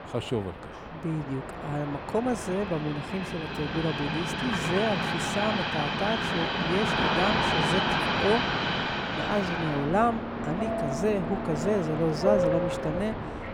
חשוב על כך. בדיוק. המקום הזה, במונחים של התרגול הבודהיסטי, זה התפיסה המתעתעת שיש אדם שזה טבעו, מאז ומעולם אני כזה, הוא כזה, זה לא זז, זה, זה לא משתנה,